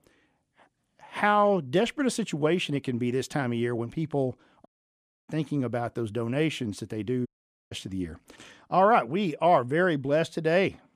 how desperate a situation it can be this time of year when people thinking about those donations that they do rest of the year. All right, we are very blessed today